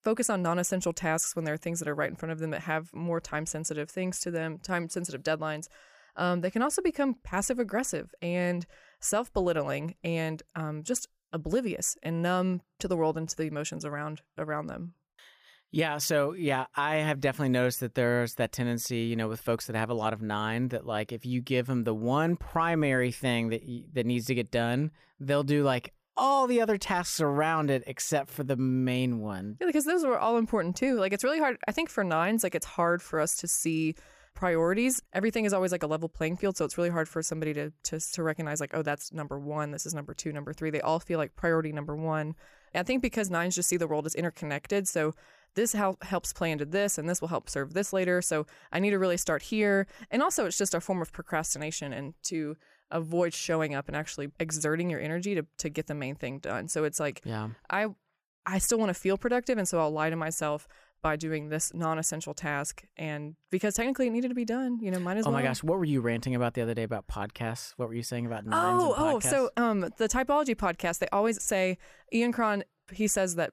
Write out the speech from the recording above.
focus on non essential tasks when there are things that are right in front of them that have more time sensitive things to them, time sensitive deadlines. Um, they can also become passive aggressive and self belittling and um, just oblivious and numb to the world and to the emotions around, around them. Yeah, so yeah, I have definitely noticed that there's that tendency, you know, with folks that have a lot of nine that, like, if you give them the one primary thing that y- that needs to get done, they'll do like all the other tasks around it except for the main one. Yeah, because those are all important too. Like, it's really hard. I think for nines, like, it's hard for us to see priorities. Everything is always like a level playing field, so it's really hard for somebody to just to, to recognize, like, oh, that's number one. This is number two, number three. They all feel like priority number one. And I think because nines just see the world as interconnected, so. This help, helps play into this, and this will help serve this later. So I need to really start here, and also it's just a form of procrastination and to avoid showing up and actually exerting your energy to, to get the main thing done. So it's like, yeah. I I still want to feel productive, and so I'll lie to myself by doing this non-essential task, and because technically it needed to be done, you know. Might as oh my well. gosh, what were you ranting about the other day about podcasts? What were you saying about nines oh of podcasts? oh so um the typology podcast? They always say Ian Cron. He says that